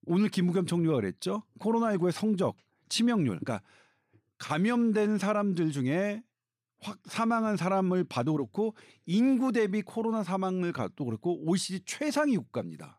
오늘 김부겸 총리가 그랬죠 코로나 이후의 성적 치명률, 그러니까 감염된 사람들 중에 확 사망한 사람을 봐도 그렇고 인구 대비 코로나 사망을 봐도 그렇고 OECD 최상위 국가입니다.